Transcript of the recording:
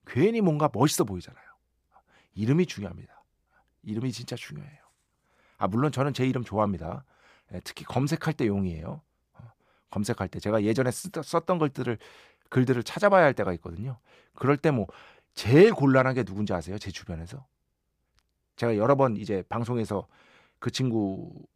괜히 뭔가 멋있어 보이잖아요. 이름이 중요합니다. 이름이 진짜 중요해요. 아 물론 저는 제 이름 좋아합니다. 특히 검색할 때 용이에요. 검색할 때 제가 예전에 쓰, 썼던 글들을 글들을 찾아봐야 할 때가 있거든요. 그럴 때뭐 제일 곤란한 게 누군지 아세요? 제 주변에서 제가 여러 번 이제 방송에서 그